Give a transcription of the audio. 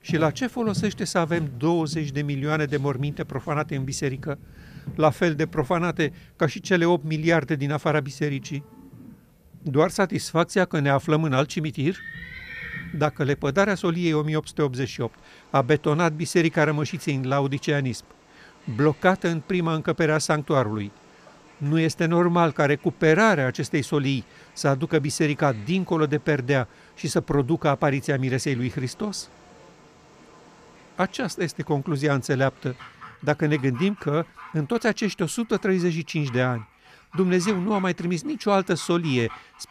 și la ce folosește să avem 20 de milioane de morminte profanate în biserică, la fel de profanate ca și cele 8 miliarde din afara bisericii? Doar satisfacția că ne aflăm în alt cimitir? Dacă lepădarea soliei 1888 a betonat biserica rămășiței în laudiceanism, blocată în prima încăpere a sanctuarului, nu este normal ca recuperarea acestei solii să aducă biserica dincolo de perdea și să producă apariția miresei lui Hristos? Aceasta este concluzia înțeleaptă dacă ne gândim că în toți acești 135 de ani Dumnezeu nu a mai trimis nicio altă solie